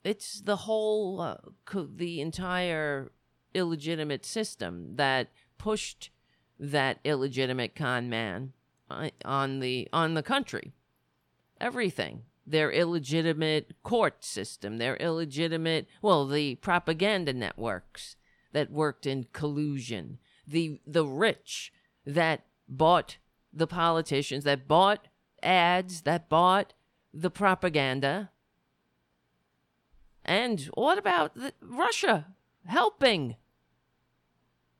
it's the whole, uh, co- the entire illegitimate system that pushed that illegitimate con man. Uh, on the on the country everything their illegitimate court system their illegitimate well the propaganda networks that worked in collusion the the rich that bought the politicians that bought ads that bought the propaganda and what about the, russia helping